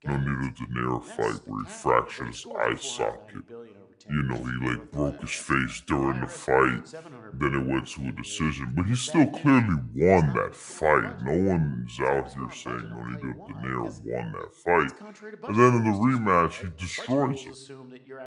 no Nonito Denier fight where he fractured his eye socket. You know, he like broke his face during the fight, then it went to a decision. But he still clearly won that fight. No one's out here saying No Nido won that fight. And then in the rematch, he destroys him.